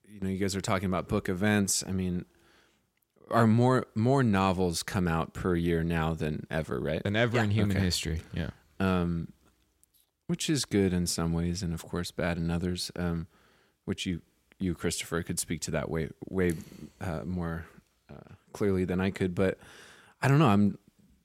you know you guys are talking about book events i mean are more more novels come out per year now than ever right than ever yeah. in human okay. history yeah um which is good in some ways and of course bad in others um which you You, Christopher, could speak to that way way uh, more uh, clearly than I could. But I don't know. I'm